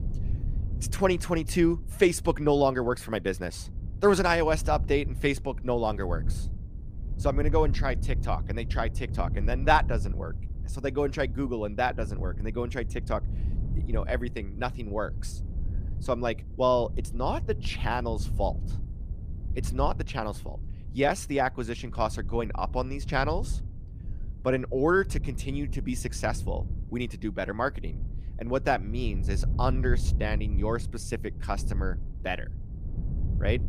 It's 2022. Facebook no longer works for my business. There was an iOS update and Facebook no longer works. So I'm going to go and try TikTok and they try TikTok and then that doesn't work. So they go and try Google and that doesn't work and they go and try TikTok, you know, everything, nothing works. So I'm like, well, it's not the channel's fault. It's not the channel's fault. Yes, the acquisition costs are going up on these channels. But in order to continue to be successful, we need to do better marketing and what that means is understanding your specific customer better. Right?